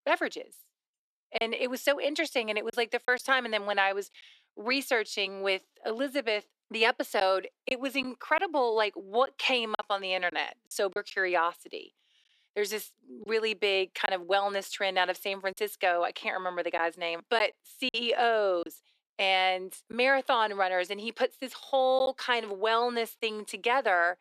beverages. And it was so interesting and it was like the first time and then when I was researching with Elizabeth the episode, it was incredible. Like what came up on the internet sober curiosity. There's this really big kind of wellness trend out of San Francisco. I can't remember the guy's name, but CEOs and marathon runners. And he puts this whole kind of wellness thing together.